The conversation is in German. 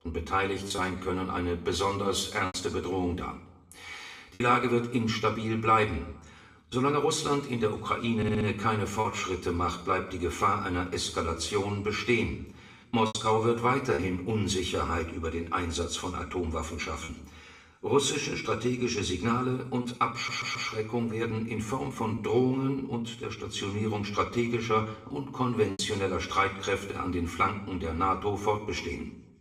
beteiligt sein können, eine besonders ernste Bedrohung dar. Die Lage wird instabil bleiben. Solange Russland in der Ukraine keine Fortschritte macht, bleibt die Gefahr einer Eskalation bestehen. Moskau wird weiterhin Unsicherheit über den Einsatz von Atomwaffen schaffen. Russische strategische Signale und Abschreckung werden in Form von Drohungen und der Stationierung strategischer und konventioneller Streitkräfte an den Flanken der NATO fortbestehen.